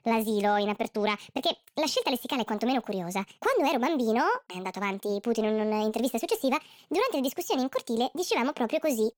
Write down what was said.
l'asilo in apertura perché. La scelta lessicale è quantomeno curiosa. Quando ero bambino, è andato avanti Putin in un'intervista successiva: "Durante le discussioni in cortile dicevamo proprio così: